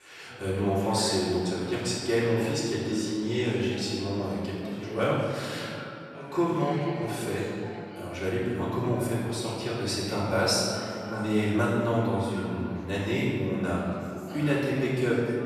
nous, en France, c'est, donc ça veut dire que c'est Gaël Monfils qui a désigné euh, Gilles Simon euh, capitaine-joueur. Comment on fait Alors, je vais aller plus loin. Comment on fait pour sortir de cette impasse On est maintenant dans une année où on a. Une ATP Cup